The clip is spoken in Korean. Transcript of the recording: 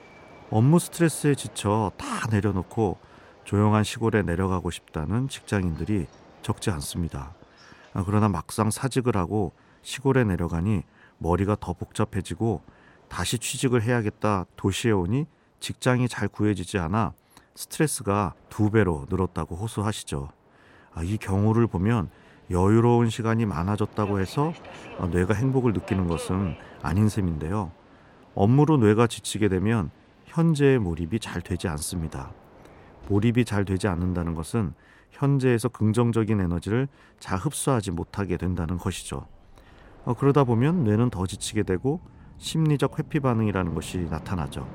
업무 스트레스에 지쳐 다 내려놓고 조용한 시골에 내려가고 싶다는 직장인들이 적지 않습니다. 그러나 막상 사직을 하고 시골에 내려가니 머리가 더 복잡해지고 다시 취직을 해야겠다 도시에 오니 직장이 잘 구해지지 않아 스트레스가 두 배로 늘었다고 호소하시죠. 이 경우를 보면 여유로운 시간이 많아졌다고 해서 뇌가 행복을 느끼는 것은 아닌 셈인데요. 업무로 뇌가 지치게 되면 현재의 몰입이 잘 되지 않습니다. 몰입이 잘 되지 않는다는 것은 현재에서 긍정적인 에너지를 잘 흡수하지 못하게 된다는 것이죠. 어, 그러다 보면 뇌는 더 지치게 되고 심리적 회피 반응이라는 것이 나타나죠.